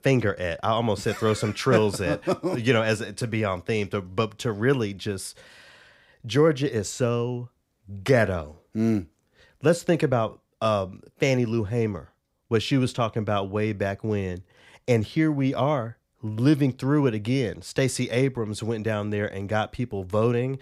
finger at, I almost said throw some trills at, you know, as to be on theme, to, but to really just, Georgia is so ghetto. Mm. Let's think about um, Fannie Lou Hamer, what she was talking about way back when. And here we are living through it again. Stacey Abrams went down there and got people voting,